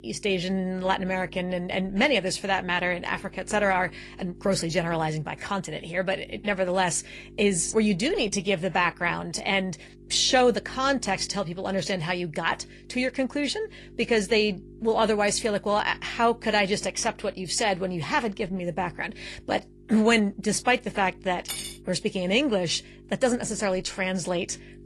East Asian, Latin American, and, and many others for that matter in Africa, et cetera, are and grossly generalizing by continent here, but it, nevertheless is where you do need to give the background and show the context to help people understand how you got to your conclusion because they will otherwise feel like, well, how could I just accept what you've said when you haven't given me the background? But when despite the fact that or speaking in English, that doesn't necessarily translate